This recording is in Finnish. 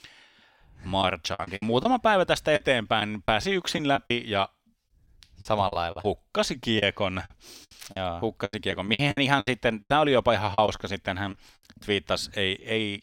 marcha. Ja muutama päivä tästä eteenpäin pääsi yksin läpi ja Samalla lailla. hukkasi kiekon. Ja. Hukkasi kiekon, mihin hän ihan sitten, tämä oli jopa ihan hauska sitten, hän twiittasi, ei, ei,